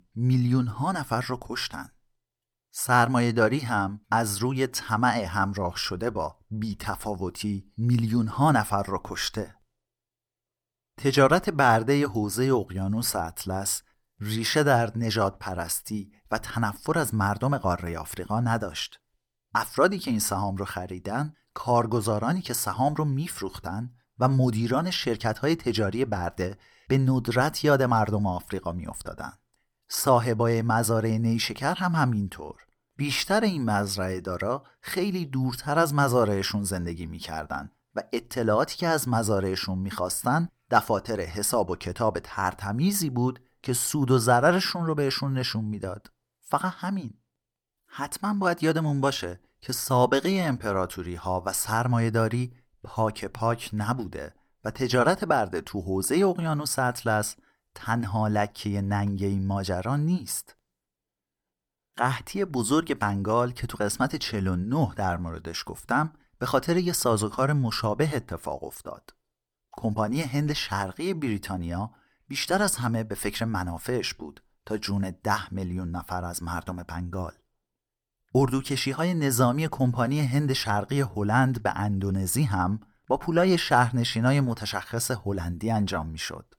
میلیون ها نفر رو کشتن. سرمایه داری هم از روی طمع همراه شده با بی تفاوتی میلیون ها نفر را کشته. تجارت برده حوزه اقیانوس اطلس ریشه در نژادپرستی و تنفر از مردم قاره آفریقا نداشت. افرادی که این سهام رو خریدن، کارگزارانی که سهام رو میفروختند و مدیران شرکت های تجاری برده به ندرت یاد مردم آفریقا میافتادند. صاحبای مزارع نیشکر هم همینطور. بیشتر این مزرعه دارا خیلی دورتر از مزارعشون زندگی میکردن و اطلاعاتی که از مزارعشون میخواستند. دفاتر حساب و کتاب ترتمیزی بود که سود و ضررشون رو بهشون نشون میداد. فقط همین. حتما باید یادمون باشه که سابقه امپراتوری ها و سرمایهداری داری پاک پاک نبوده و تجارت برده تو حوزه اقیانوس و تنها لکه ننگ این ماجرا نیست. قحطی بزرگ بنگال که تو قسمت 49 در موردش گفتم به خاطر یه سازوکار مشابه اتفاق افتاد. کمپانی هند شرقی بریتانیا بیشتر از همه به فکر منافعش بود تا جون 10 میلیون نفر از مردم بنگال. اردوکشی های نظامی کمپانی هند شرقی هلند به اندونزی هم با پولای شهرنشینای های متشخص هلندی انجام می شود.